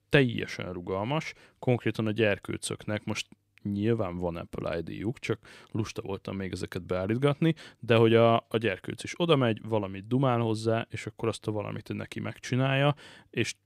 teljesen rugalmas, konkrétan a gyerkőcöknek most nyilván van Apple id -juk, csak lusta voltam még ezeket beállítgatni, de hogy a, a gyerkőc is oda megy, valamit dumál hozzá, és akkor azt a valamit neki megcsinálja, és